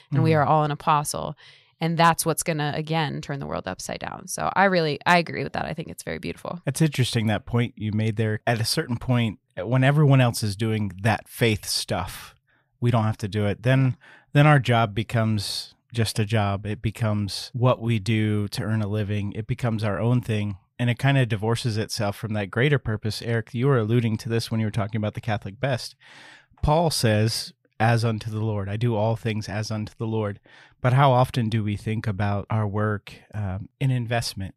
and mm-hmm. we are all an apostle and that's what's going to again turn the world upside down. So I really I agree with that. I think it's very beautiful. It's interesting that point you made there at a certain point when everyone else is doing that faith stuff, we don't have to do it. Then then our job becomes just a job. It becomes what we do to earn a living. It becomes our own thing and it kind of divorces itself from that greater purpose. Eric, you were alluding to this when you were talking about the Catholic best. Paul says as unto the lord i do all things as unto the lord but how often do we think about our work um, in investment